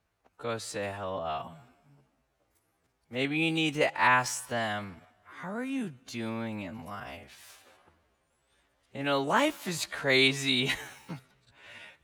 go say hello maybe you need to ask them how are you doing in life you know life is crazy